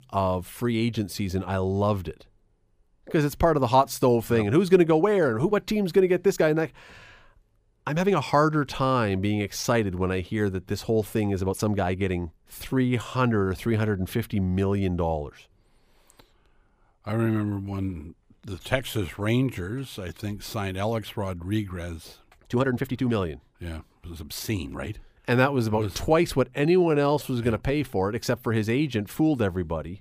of free agent season I loved it because it's part of the hot stove thing. Yep. And who's going to go where? And who? What team's going to get this guy? And like, I'm having a harder time being excited when I hear that this whole thing is about some guy getting. 300 or 350 million dollars. I remember when the Texas Rangers, I think signed Alex Rodriguez 252 million. Yeah, it was obscene, right And that was about was twice what anyone else was yeah. going to pay for it except for his agent fooled everybody